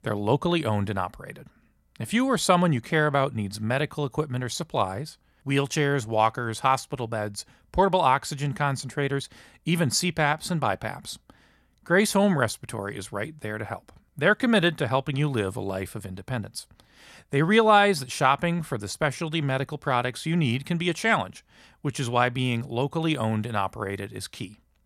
they're locally owned and operated. If you or someone you care about needs medical equipment or supplies wheelchairs, walkers, hospital beds, portable oxygen concentrators, even CPAPs and BiPAPs Grace Home Respiratory is right there to help. They're committed to helping you live a life of independence. They realize that shopping for the specialty medical products you need can be a challenge, which is why being locally owned and operated is key.